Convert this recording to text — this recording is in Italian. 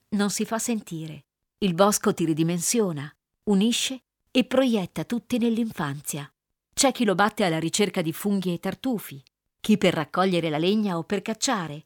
non si fa sentire. Il bosco ti ridimensiona, unisce e proietta tutti nell'infanzia. C'è chi lo batte alla ricerca di funghi e tartufi chi per raccogliere la legna o per cacciare.